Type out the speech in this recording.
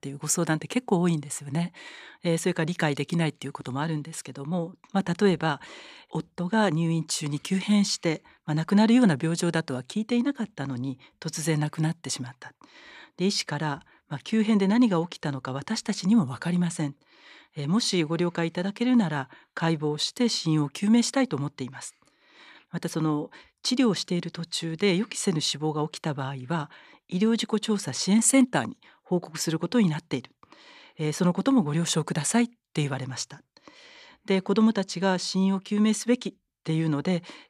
ていうご相談って結構多いんですよね、えー、それから理解できないっていうこともあるんですけども、まあ、例えば夫が入院中に急変して、まあ、亡くなるような病状だとは聞いていなかったのに突然亡くなってしまったで医師から「まあ、急変で何が起きたのか私たちにも分かりません」えー「もしご了解いただけるなら解剖して死因を究明したいと思っています」またその治療している途中で予期せぬ死亡が起きた場合は医療事故調査支援センターに報告することになっている、えー、そのこともご了承くださいって言われました。で子どもたちが死因を究明すべきっていうので